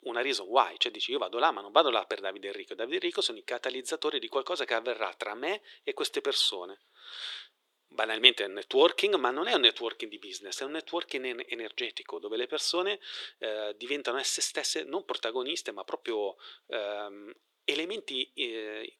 una reason why, cioè dici: Io vado là, ma non vado là per Davide Enrico. Davide Enrico sono i catalizzatori di qualcosa che avverrà tra me e queste persone. Banalmente è un networking, ma non è un networking di business, è un networking en- energetico dove le persone eh, diventano esse stesse, non protagoniste, ma proprio ehm, elementi eh,